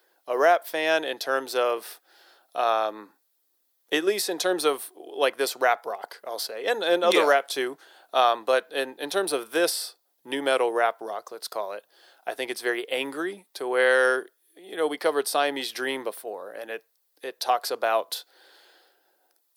a rap fan in terms of um at least in terms of like this rap rock i'll say and and other yeah. rap too um but in, in terms of this new metal rap rock let's call it I think it's very angry to where, you know, we covered Siamese Dream before and it it talks about